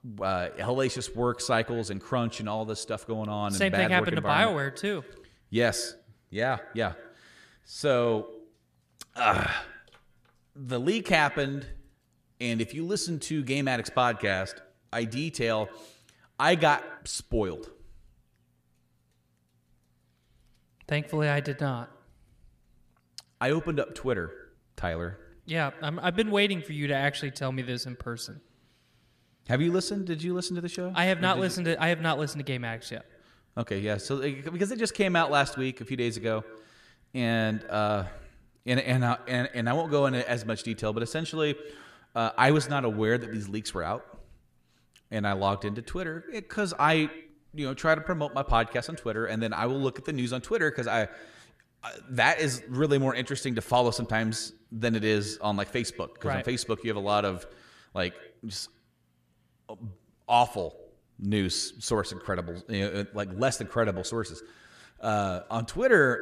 uh, hellacious work cycles and crunch and all this stuff going on. Same and the bad thing work happened to Bioware too. Yes. Yeah. Yeah. So, uh, the leak happened, and if you listen to Game Addicts podcast, I detail I got spoiled. Thankfully, I did not. I opened up Twitter, Tyler. Yeah, I'm, I've been waiting for you to actually tell me this in person. Have you listened? Did you listen to the show? I have or not listened. You? to I have not listened to Game Addicts yet. Okay, yeah. So because it just came out last week, a few days ago and uh, and, and, I, and and I won't go into as much detail, but essentially, uh, I was not aware that these leaks were out, and I logged into Twitter because I you know try to promote my podcast on Twitter and then I will look at the news on Twitter because I uh, that is really more interesting to follow sometimes than it is on like Facebook because right. on Facebook, you have a lot of like just awful news source incredible, you know, like less than credible sources. Uh, on Twitter,